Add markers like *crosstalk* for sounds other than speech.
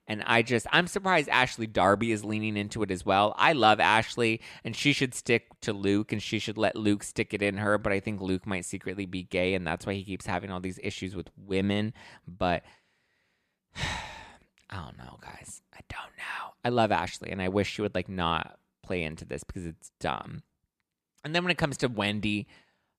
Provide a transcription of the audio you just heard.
and I just I'm surprised Ashley Darby is leaning into it as well. I love Ashley and she should stick to Luke and she should let Luke stick it in her, but I think Luke might secretly be gay and that's why he keeps having all these issues with women, but *sighs* I don't know, guys. I don't know. I love Ashley and I wish she would like not play into this because it's dumb. And then when it comes to Wendy,